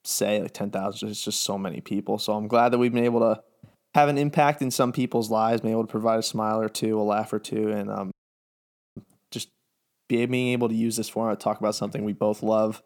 say like 10000 it's just so many people so i'm glad that we've been able to have an impact in some people's lives be able to provide a smile or two a laugh or two and um, just be, being able to use this forum to talk about something we both love